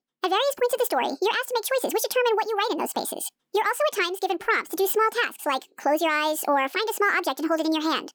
At various points of the story, you're asked to make choices which determine what you write in those spaces. You're also at times given prompts to do small tasks like close your eyes or find a small object and hold it in your hand.